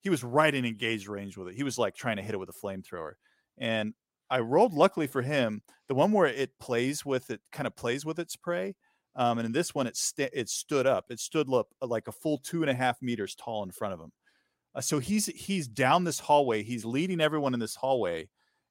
He was right in engaged range with it. He was like trying to hit it with a flamethrower. And I rolled luckily for him. The one where it plays with it kind of plays with its prey. um, and in this one it st- it stood up. It stood lo- like a full two and a half meters tall in front of him. Uh, so he's he's down this hallway. He's leading everyone in this hallway.